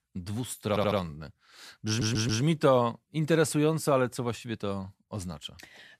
dwustronny. Brzmi to interesująco, ale co właściwie to oznacza?